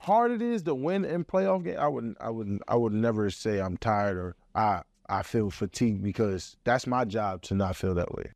hard it is to win in playoff game, I wouldn't I wouldn't I would never say I'm tired or I I feel fatigued because that's my job to not feel that way.